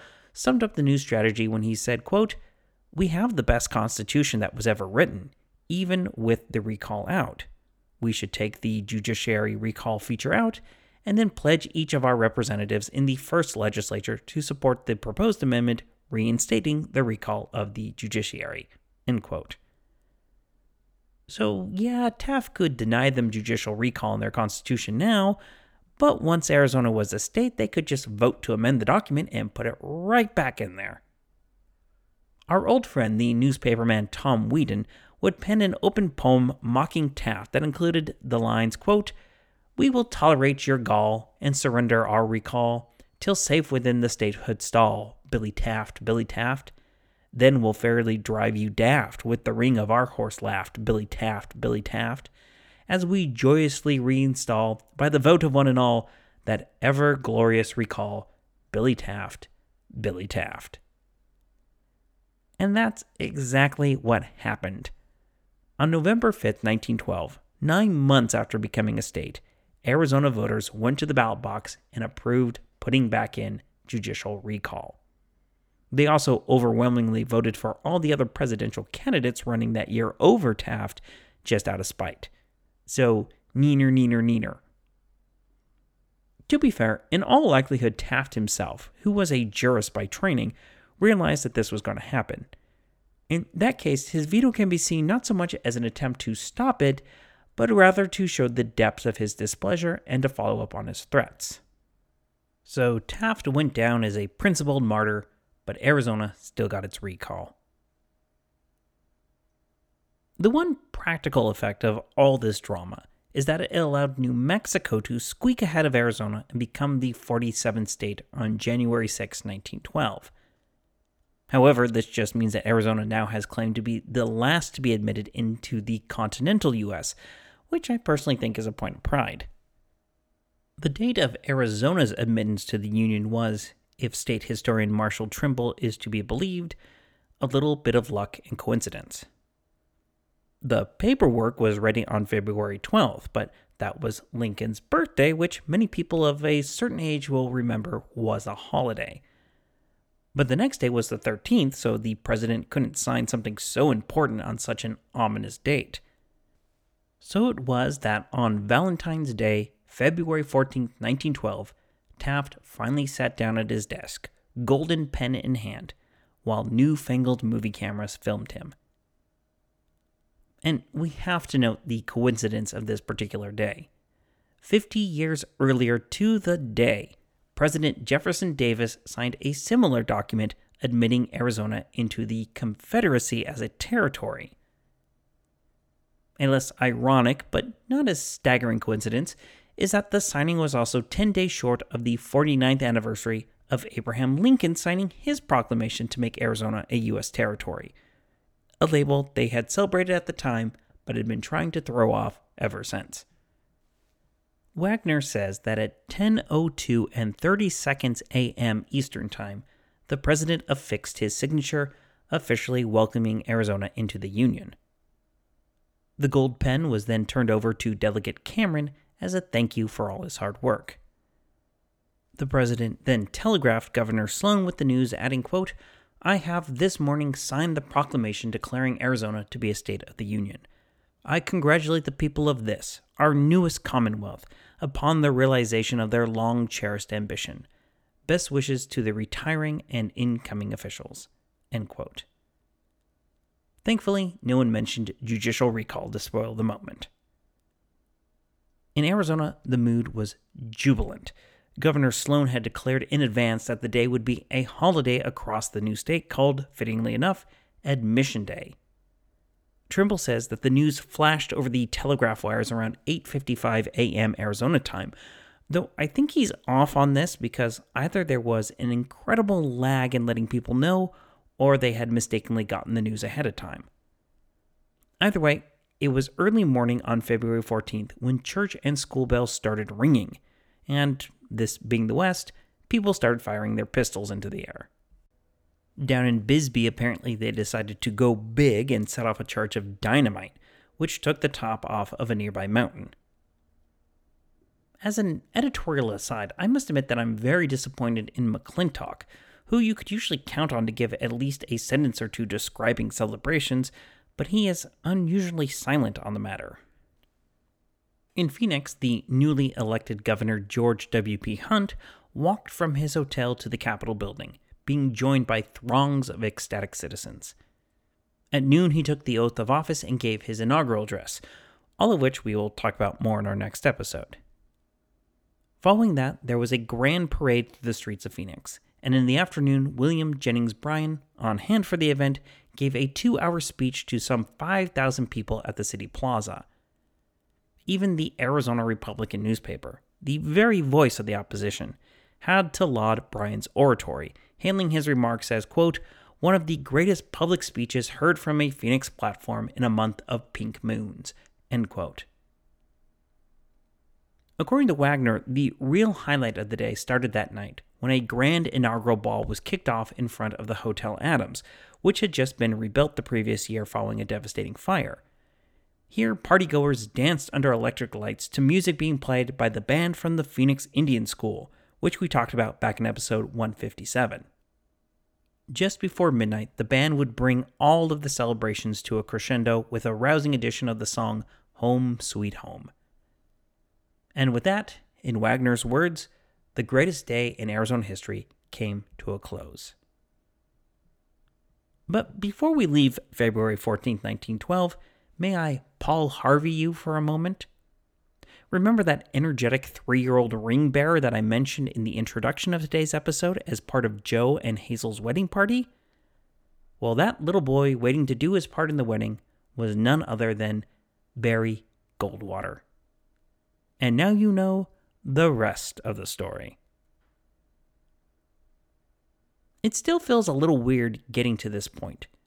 summed up the new strategy when he said, quote, We have the best Constitution that was ever written, even with the recall out. We should take the judiciary recall feature out and then pledge each of our representatives in the first legislature to support the proposed amendment reinstating the recall of the judiciary end quote so yeah taft could deny them judicial recall in their constitution now but once arizona was a state they could just vote to amend the document and put it right back in there. our old friend the newspaperman tom Whedon, would pen an open poem mocking taft that included the lines quote we will tolerate your gall and surrender our recall till safe within the statehood stall. Billy Taft, Billy Taft, then we'll fairly drive you daft with the ring of our horse. Laughed Billy Taft, Billy Taft, as we joyously reinstall by the vote of one and all that ever glorious recall. Billy Taft, Billy Taft, and that's exactly what happened on November fifth, nineteen twelve. Nine months after becoming a state, Arizona voters went to the ballot box and approved putting back in judicial recall. They also overwhelmingly voted for all the other presidential candidates running that year over Taft just out of spite. So, neener, neener, neener. To be fair, in all likelihood, Taft himself, who was a jurist by training, realized that this was going to happen. In that case, his veto can be seen not so much as an attempt to stop it, but rather to show the depths of his displeasure and to follow up on his threats. So, Taft went down as a principled martyr. But Arizona still got its recall. The one practical effect of all this drama is that it allowed New Mexico to squeak ahead of Arizona and become the 47th state on January 6, 1912. However, this just means that Arizona now has claimed to be the last to be admitted into the continental U.S., which I personally think is a point of pride. The date of Arizona's admittance to the Union was, if state historian Marshall Trimble is to be believed, a little bit of luck and coincidence. The paperwork was ready on February 12th, but that was Lincoln's birthday, which many people of a certain age will remember was a holiday. But the next day was the 13th, so the president couldn't sign something so important on such an ominous date. So it was that on Valentine's Day, February 14th, 1912, Taft finally sat down at his desk, golden pen in hand, while newfangled movie cameras filmed him. And we have to note the coincidence of this particular day. Fifty years earlier to the day, President Jefferson Davis signed a similar document admitting Arizona into the Confederacy as a territory. A less ironic, but not as staggering coincidence. Is that the signing was also 10 days short of the 49th anniversary of Abraham Lincoln signing his proclamation to make Arizona a U.S. territory, a label they had celebrated at the time but had been trying to throw off ever since. Wagner says that at 10:02 and 30 seconds AM Eastern Time, the president affixed his signature, officially welcoming Arizona into the Union. The gold pen was then turned over to Delegate Cameron. As a thank you for all his hard work. The president then telegraphed Governor Slung with the news, adding, quote, I have this morning signed the proclamation declaring Arizona to be a state of the Union. I congratulate the people of this, our newest Commonwealth, upon the realization of their long cherished ambition. Best wishes to the retiring and incoming officials. End quote. Thankfully, no one mentioned judicial recall to spoil the moment in arizona the mood was jubilant governor sloan had declared in advance that the day would be a holiday across the new state called fittingly enough admission day trimble says that the news flashed over the telegraph wires around eight fifty five a m arizona time. though i think he's off on this because either there was an incredible lag in letting people know or they had mistakenly gotten the news ahead of time either way. It was early morning on February 14th when church and school bells started ringing, and this being the West, people started firing their pistols into the air. Down in Bisbee, apparently, they decided to go big and set off a charge of dynamite, which took the top off of a nearby mountain. As an editorial aside, I must admit that I'm very disappointed in McClintock, who you could usually count on to give at least a sentence or two describing celebrations. But he is unusually silent on the matter. In Phoenix, the newly elected Governor George W.P. Hunt walked from his hotel to the Capitol building, being joined by throngs of ecstatic citizens. At noon, he took the oath of office and gave his inaugural address, all of which we will talk about more in our next episode. Following that, there was a grand parade through the streets of Phoenix. And in the afternoon, William Jennings Bryan, on hand for the event, gave a two hour speech to some 5,000 people at the city plaza. Even the Arizona Republican newspaper, the very voice of the opposition, had to laud Bryan's oratory, handling his remarks as, quote, one of the greatest public speeches heard from a Phoenix platform in a month of pink moons, end quote. According to Wagner, the real highlight of the day started that night. When a grand inaugural ball was kicked off in front of the Hotel Adams, which had just been rebuilt the previous year following a devastating fire. Here, partygoers danced under electric lights to music being played by the band from the Phoenix Indian School, which we talked about back in episode 157. Just before midnight, the band would bring all of the celebrations to a crescendo with a rousing edition of the song Home, Sweet Home. And with that, in Wagner's words, the greatest day in arizona history came to a close but before we leave february 14, 1912, may i, paul harvey, you for a moment? remember that energetic three year old ring bearer that i mentioned in the introduction of today's episode as part of joe and hazel's wedding party? well, that little boy waiting to do his part in the wedding was none other than barry goldwater. and now you know. The rest of the story. It still feels a little weird getting to this point,